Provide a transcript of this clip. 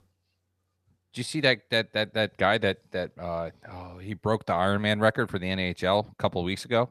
Did you see that that that that guy that, that uh? Oh, he broke the Ironman record for the NHL a couple of weeks ago.